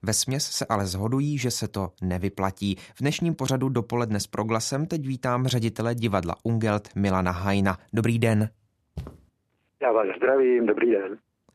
Ve směs se ale zhodují, že se to nevyplatí. V dnešním pořadu dopoledne s proglasem teď vítám ředitele divadla Ungelt-Milana Haina. Dobrý den. Já vás zdravím, dobrý den.